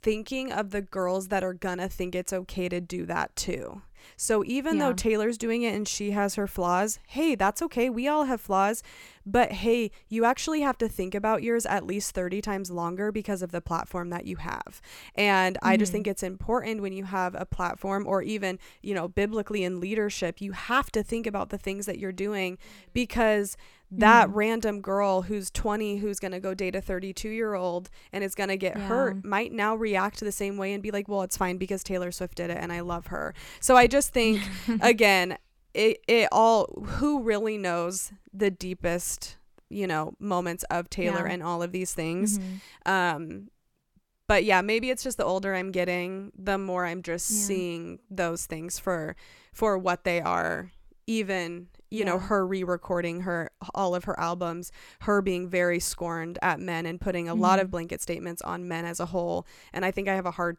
thinking of the girls that are gonna think it's okay to do that too so even yeah. though taylor's doing it and she has her flaws hey that's okay we all have flaws but hey you actually have to think about yours at least 30 times longer because of the platform that you have and mm-hmm. i just think it's important when you have a platform or even you know biblically in leadership you have to think about the things that you're doing because that mm-hmm. random girl who's 20 who's going to go date a 32 year old and is going to get yeah. hurt might now react the same way and be like well it's fine because taylor swift did it and i love her so i just think again it, it all who really knows the deepest you know moments of taylor yeah. and all of these things mm-hmm. um, but yeah maybe it's just the older i'm getting the more i'm just yeah. seeing those things for for what they are even you know yeah. her re-recording her all of her albums her being very scorned at men and putting a mm-hmm. lot of blanket statements on men as a whole and I think I have a hard